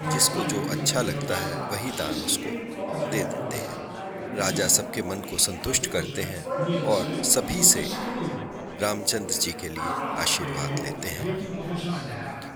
जिसको जो अच्छा लगता है वही दान उसको दे देते हैं राजा सबके मन को संतुष्ट करते हैं और सभी से रामचंद्र जी के लिए आशीर्वाद लेते हैं